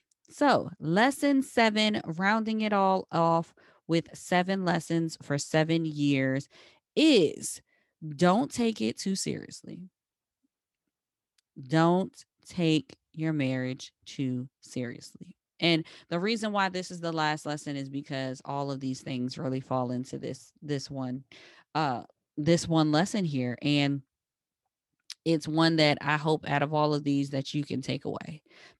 So, lesson seven, rounding it all off with seven lessons for seven years, is don't take it too seriously. Don't take your marriage too seriously and the reason why this is the last lesson is because all of these things really fall into this this one uh this one lesson here and it's one that I hope out of all of these that you can take away.